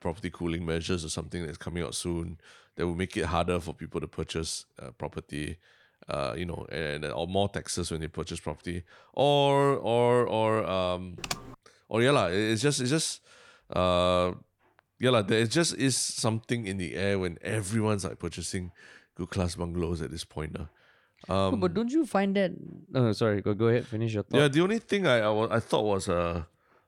property cooling measures or something that's coming out soon that will make it harder for people to purchase uh, property uh, you know and or more taxes when they purchase property or or or um or yeah lah, it's just it's just uh, yeah lah, there just is something in the air when everyone's like purchasing good class bungalows at this point now uh. Um, oh, but don't you find that? Oh, sorry, go, go ahead. Finish your thought. Yeah, the only thing I, I, I thought was